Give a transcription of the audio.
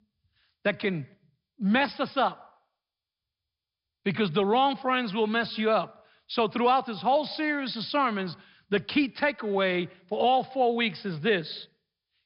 That can mess us up because the wrong friends will mess you up. So, throughout this whole series of sermons, the key takeaway for all four weeks is this